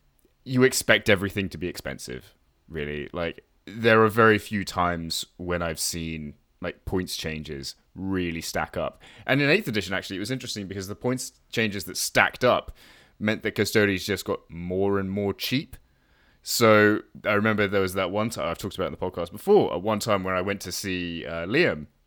you expect everything to be expensive really like there are very few times when i've seen like points changes really stack up and in eighth edition actually it was interesting because the points changes that stacked up meant that custodies just got more and more cheap so i remember there was that one time i've talked about it in the podcast before at one time where i went to see uh, liam